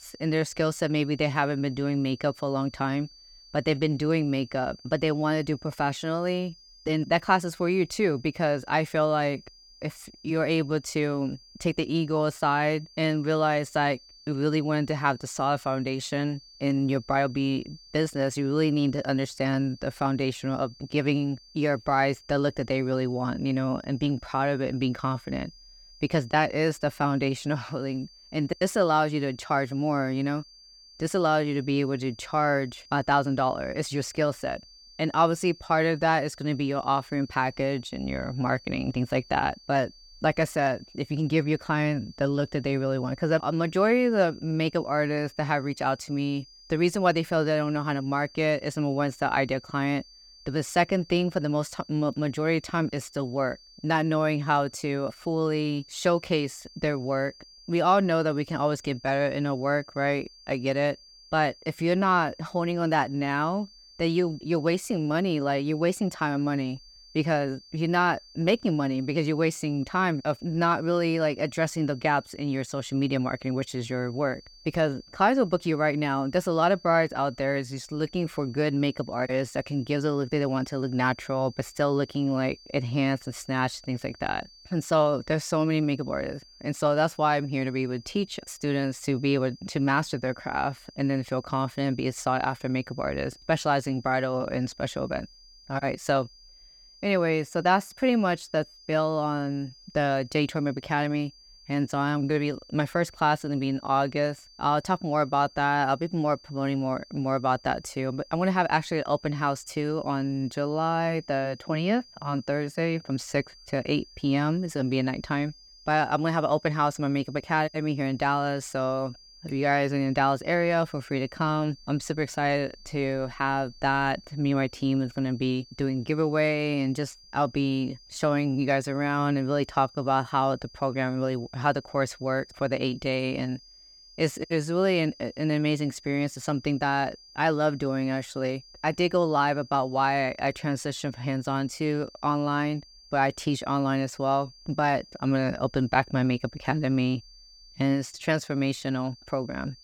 in their skill set. Maybe they haven't been doing makeup for a long time. But they've been doing makeup, but they want to do professionally, then that class is for you too. Because I feel like if you're able to take the ego aside and realize like you really wanted to have the solid foundation in your bridal bee business, you really need to understand the foundational of giving your brides the look that they really want, you know, and being proud of it and being confident. Because that is the foundational like, thing. And this allows you to charge more, you know? This allows you to be able to charge a thousand dollars. It's your skill set, and obviously, part of that is going to be your offering package and your marketing, things like that. But like I said, if you can give your client the look that they really want, because a majority of the makeup artists that have reached out to me, the reason why they feel they don't know how to market is number one, it's the ideal client. The second thing, for the most t- majority of time, is the work. Not knowing how to fully showcase their work. We all know that we can always get better in our work, right? I get it. But if you're not honing on that now, then you you're wasting money, like you're wasting time and money. Because you're not making money, because you're wasting time of not really like addressing the gaps in your social media marketing, which is your work. Because clients will book you right now. There's a lot of brides out there is just looking for good makeup artists that can give the look they want to look natural, but still looking like enhanced and snatched things like that. And so there's so many makeup artists. And so that's why I'm here to be able to teach students to be able to master their craft and then feel confident, be a sought after makeup artist, specializing bridal and special event. All right, so. Anyways, so that's pretty much the feel on the day so to academy hands on. I'm gonna be my first class is gonna be in August. I'll talk more about that. I'll be more promoting more more about that too. But I'm gonna have actually an open house too on July the 20th on Thursday from six to eight p.m. It's gonna be a night time, but I'm gonna have an open house in my makeup academy here in Dallas. So. If you guys are in the Dallas area, feel free to come. I'm super excited to have that. Me and my team is gonna be doing giveaway and just, I'll be showing you guys around and really talk about how the program really, how the course works for the eight day. And it's, it's really an, an amazing experience. It's something that I love doing, actually. I did go live about why I transitioned from hands-on to online, but I teach online as well. But I'm gonna open back my makeup academy and it's a transformational program.